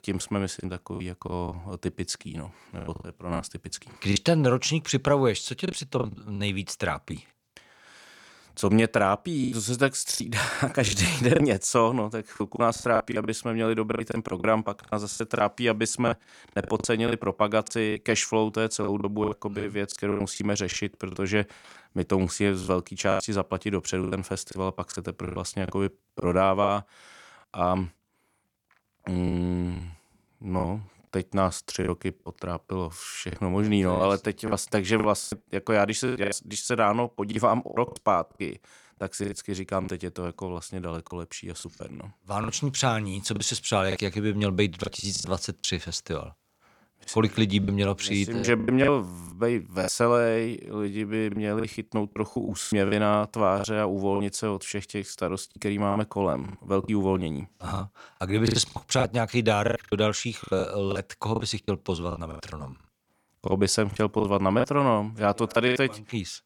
tím jsme, myslím, takový jako typický, no. Nebo to je pro nás typický. Když ten ročník připravuješ, co tě přitom nejvíc trápí? co mě trápí, to se tak střídá každý den něco, no tak chvilku nás trápí, aby jsme měli dobrý ten program, pak nás zase trápí, aby jsme nepocenili propagaci, cashflow, flow, to je celou dobu jakoby věc, kterou musíme řešit, protože my to musíme z velké části zaplatit dopředu ten festival, a pak se teprve vlastně prodává a mm, no, teď nás tři roky potrápilo všechno možné, no, ale teď vás vlastně, takže vlastně, jako já, když se, já, když se ráno podívám o rok zpátky, tak si vždycky říkám, teď je to jako vlastně daleko lepší a super, no. Vánoční přání, co by si spřál, jaký, jaký by měl být 2023 festival? Myslím, kolik lidí by mělo přijít? Myslím, je? že by měl být veselý, lidi by měli chytnout trochu úsměvy na tváře a uvolnit se od všech těch starostí, které máme kolem. Velký uvolnění. Aha. A kdyby se mohl přát nějaký dárek do dalších le- let, koho by si chtěl pozvat na metronom? Koho by jsem chtěl pozvat na metronom? Já to tady teď